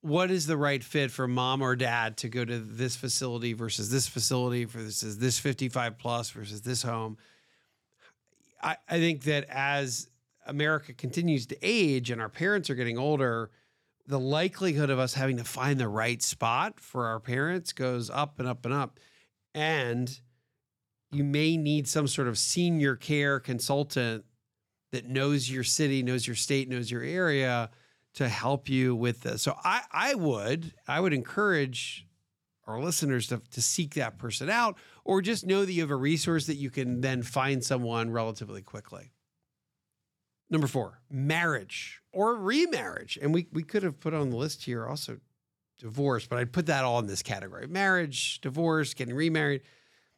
What is the right fit for mom or dad to go to this facility versus this facility for this this fifty five plus versus this home? I, I think that as America continues to age and our parents are getting older the likelihood of us having to find the right spot for our parents goes up and up and up. And you may need some sort of senior care consultant that knows your city, knows your state, knows your area to help you with this. So I, I would, I would encourage our listeners to, to seek that person out or just know that you have a resource that you can then find someone relatively quickly. Number four, marriage or remarriage, and we, we could have put on the list here also, divorce. But I'd put that all in this category: marriage, divorce, getting remarried.